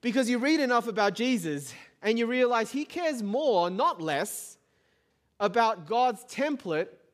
because you read enough about Jesus and you realize he cares more, not less, about God's template